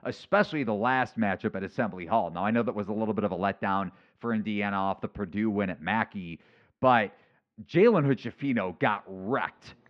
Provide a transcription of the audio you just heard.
especially the last matchup at Assembly Hall. Now I know that was a little bit of a letdown for Indiana off the Purdue win at Mackey, but jalen huchefino got wrecked yes.